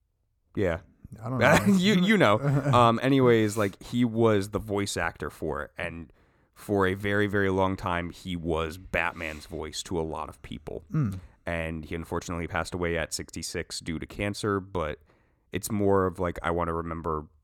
Yeah. I don't know. you, you know. um, anyways, like, he was the voice actor for it. And for a very, very long time, he was Batman's voice to a lot of people. Mm. And he unfortunately passed away at 66 due to cancer. But it's more of like, I want to remember